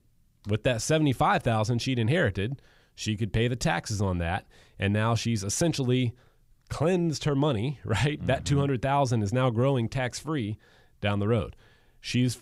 with that $75,000 she'd inherited, she could pay the taxes on that. And now she's essentially cleansed her money right mm-hmm. that 200000 is now growing tax-free down the road she's